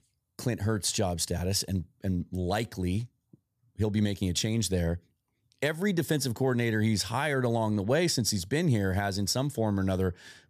Clint Hurts' job status. And, and likely he'll be making a change there. Every defensive coordinator he's hired along the way since he's been here has, in some form or another,